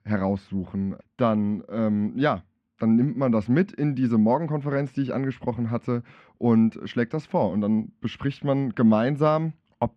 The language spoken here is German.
heraussuchen, dann ähm, ja, dann nimmt man das mit in diese Morgenkonferenz, die ich angesprochen hatte, und schlägt das vor. Und dann bespricht man gemeinsam, ob